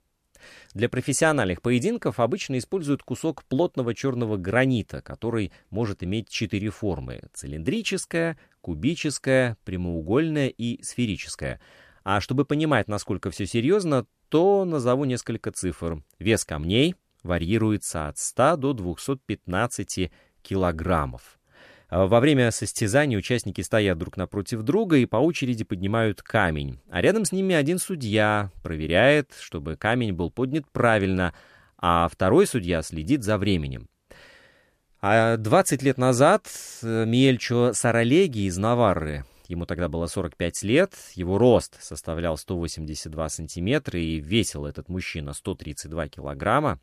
Для профессиональных поединков обычно используют кусок плотного черного гранита, который может иметь четыре формы – цилиндрическая, кубическая, прямоугольная и сферическая. А чтобы понимать, насколько все серьезно, то назову несколько цифр. Вес камней – варьируется от 100 до 215 килограммов. Во время состязания участники стоят друг напротив друга и по очереди поднимают камень, а рядом с ними один судья проверяет, чтобы камень был поднят правильно, а второй судья следит за временем. 20 лет назад Мильчо Саралеги из Навары, Ему тогда было 45 лет, его рост составлял 182 сантиметра и весил этот мужчина 132 килограмма,